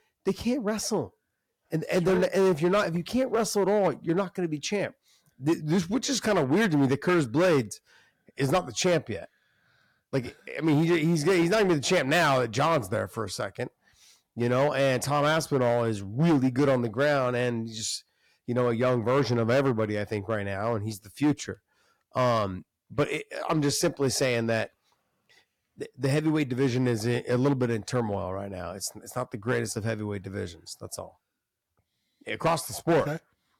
they can't wrestle and and they and if you're not if you can't wrestle at all you're not going to be champ this which is kind of weird to me that Curtis Blades is not the champ yet like I mean he he's he's not going to be the champ now that John's there for a second you know and Tom Aspinall is really good on the ground and just you know a young version of everybody i think right now and he's the future um, but it, i'm just simply saying that the, the heavyweight division is in, a little bit in turmoil right now it's, it's not the greatest of heavyweight divisions that's all across the sport okay.